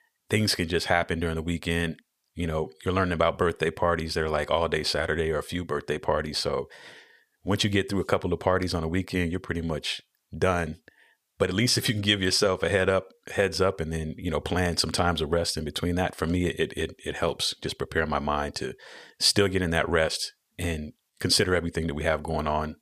things can just happen during the weekend you know you're learning about birthday parties they're like all day saturday or a few birthday parties so once you get through a couple of parties on a weekend you're pretty much done but at least if you can give yourself a head up heads up and then you know plan some times of rest in between that for me it it, it helps just prepare my mind to still get in that rest and consider everything that we have going on